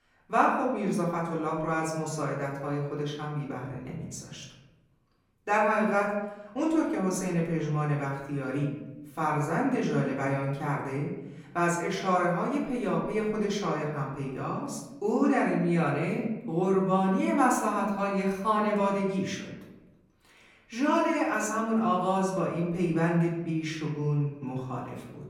و خب میرزا الله رو از مساعدت‌های خودش هم بی بهره نمیگذاشت. در حقیقت اونطور که حسین پژمان بختیاری فرزند جاله بیان کرده و از اشاره های پیاپی خود شاعر هم پیداست او در این میانه قربانی مسلحت های خانوادگی شد جاله از همون آغاز با این پیوند بیشگون مخالف بود